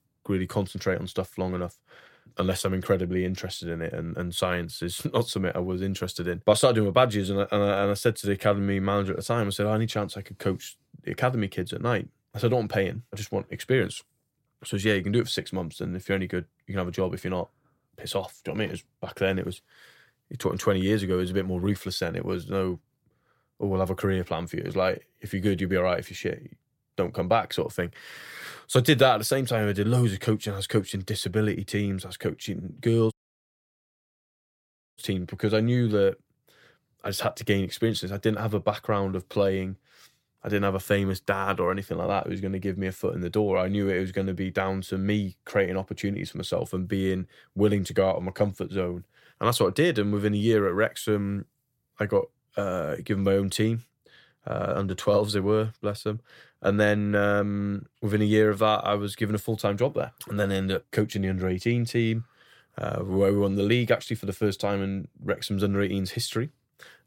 really concentrate on stuff long enough unless I'm incredibly interested in it. And, and science is not something I was interested in. But I started doing my badges and I, and I, and I said to the academy manager at the time, I said, only chance I could coach... The academy kids at night. I said, I don't want paying. I just want experience. So yeah, you can do it for six months. And if you're any good, you can have a job. If you're not piss off. Do you know what I mean? It was back then it was you taught 20 years ago, it was a bit more ruthless then. It was no, oh, we'll have a career plan for you. It's like if you're good, you'll be alright if you're shit, you don't come back, sort of thing. So I did that at the same time. I did loads of coaching. I was coaching disability teams, I was coaching girls' team because I knew that I just had to gain experiences. I didn't have a background of playing i didn't have a famous dad or anything like that who was going to give me a foot in the door i knew it was going to be down to me creating opportunities for myself and being willing to go out of my comfort zone and that's what i did and within a year at wrexham i got uh, given my own team uh, under 12s they were bless them and then um, within a year of that i was given a full-time job there and then I ended up coaching the under 18 team uh, where we won the league actually for the first time in wrexham's under 18s history